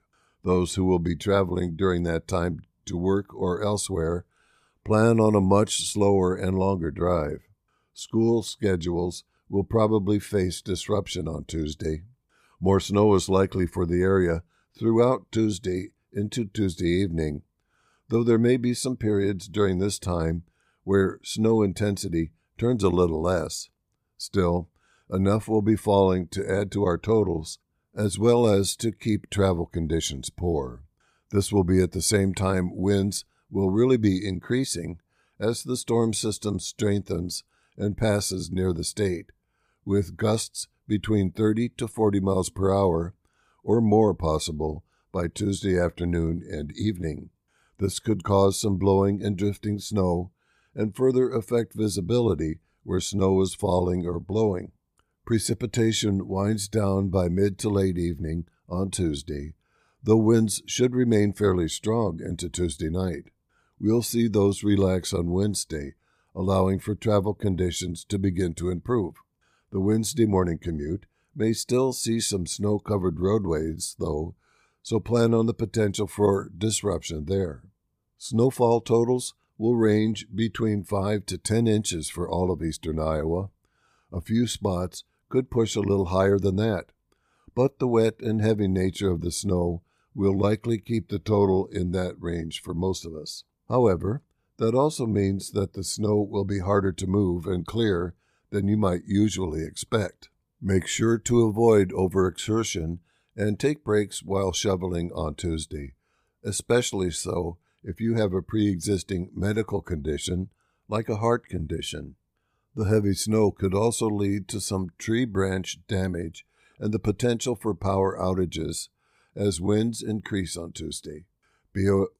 Those who will be traveling during that time to work or elsewhere plan on a much slower and longer drive. School schedules will probably face disruption on Tuesday. More snow is likely for the area throughout Tuesday into Tuesday evening, though there may be some periods during this time where snow intensity turns a little less. Still, Enough will be falling to add to our totals as well as to keep travel conditions poor. This will be at the same time winds will really be increasing as the storm system strengthens and passes near the state, with gusts between 30 to 40 miles per hour or more possible by Tuesday afternoon and evening. This could cause some blowing and drifting snow and further affect visibility where snow is falling or blowing. Precipitation winds down by mid to late evening on Tuesday, though winds should remain fairly strong into Tuesday night. We'll see those relax on Wednesday, allowing for travel conditions to begin to improve. The Wednesday morning commute may still see some snow covered roadways, though, so plan on the potential for disruption there. Snowfall totals will range between 5 to 10 inches for all of eastern Iowa, a few spots. Could push a little higher than that, but the wet and heavy nature of the snow will likely keep the total in that range for most of us. However, that also means that the snow will be harder to move and clear than you might usually expect. Make sure to avoid overexertion and take breaks while shoveling on Tuesday, especially so if you have a pre existing medical condition, like a heart condition. The heavy snow could also lead to some tree branch damage and the potential for power outages as winds increase on Tuesday. Be